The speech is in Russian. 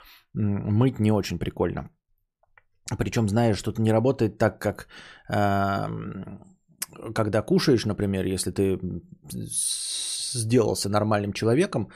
мыть не очень прикольно. Причем знаешь, что-то не работает так, как когда кушаешь, например, если ты сделался нормальным человеком,